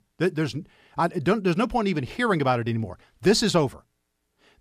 There's, I don't, there's no point even hearing about it anymore. This is over.